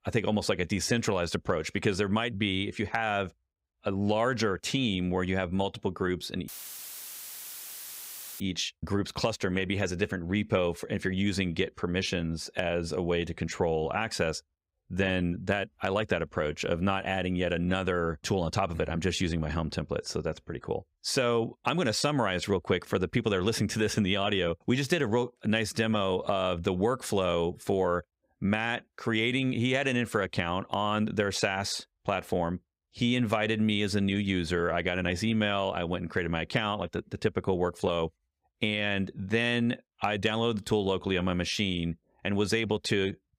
I think, almost like a decentralized approach because there might be, if you have, a larger team where you have multiple groups, and each group's cluster maybe has a different repo. For if you're using Git permissions as a way to control access, then that I like that approach of not adding yet another tool on top of it. I'm just using my home template, so that's pretty cool. So I'm going to summarize real quick for the people that are listening to this in the audio. We just did a real a nice demo of the workflow for Matt creating. He had an infra account on their SaaS platform. He invited me as a new user. I got a nice email. I went and created my account, like the, the typical workflow. And then I downloaded the tool locally on my machine and was able to